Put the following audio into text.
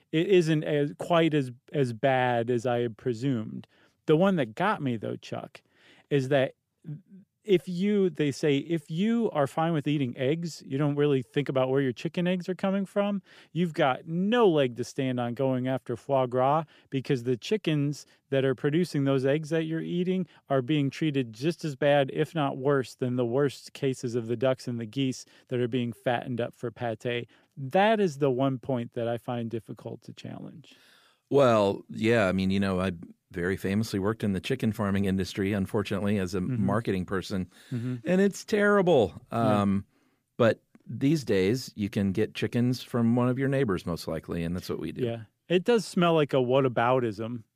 it isn't as, quite as as bad as I had presumed. The one that got me though, Chuck, is that th- if you, they say, if you are fine with eating eggs, you don't really think about where your chicken eggs are coming from. You've got no leg to stand on going after foie gras because the chickens that are producing those eggs that you're eating are being treated just as bad, if not worse, than the worst cases of the ducks and the geese that are being fattened up for pate. That is the one point that I find difficult to challenge. Well, yeah. I mean, you know, I. Very famously worked in the chicken farming industry. Unfortunately, as a mm-hmm. marketing person, mm-hmm. and it's terrible. Um, yeah. But these days, you can get chickens from one of your neighbors, most likely, and that's what we do. Yeah, it does smell like a whataboutism,